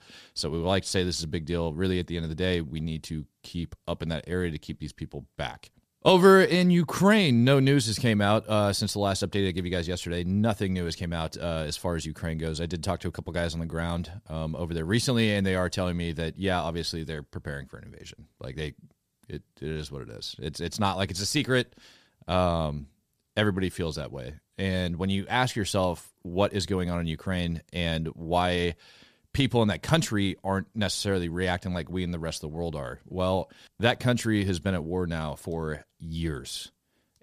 So, we would like to say this is a big deal. Really, at the end of the day, we need to keep up in that area to keep these people back. Over in Ukraine, no news has came out uh, since the last update I gave you guys yesterday. Nothing new has came out uh, as far as Ukraine goes. I did talk to a couple guys on the ground um, over there recently, and they are telling me that yeah, obviously they're preparing for an invasion. Like they, it, it is what it is. It's it's not like it's a secret. Um, everybody feels that way. And when you ask yourself what is going on in Ukraine and why people in that country aren't necessarily reacting like we in the rest of the world are well that country has been at war now for years